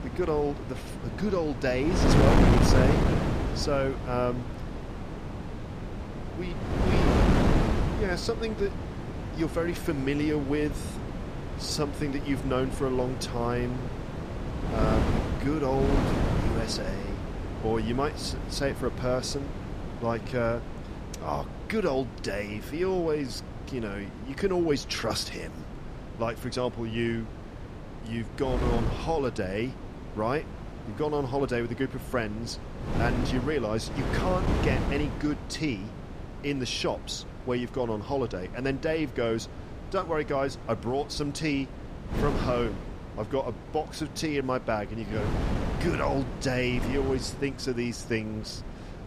the good old the, the good old days as well we would say. So um we we yeah something that you're very familiar with something that you've known for a long time um the good old USA or you might s- say it for a person like uh oh good old Dave he always you know you can always trust him like for example you you've gone on holiday right you've gone on holiday with a group of friends and you realise you can't get any good tea in the shops where you've gone on holiday. And then Dave goes, "Don't worry, guys, I brought some tea from home. I've got a box of tea in my bag." And you go, "Good old Dave. He always thinks of these things."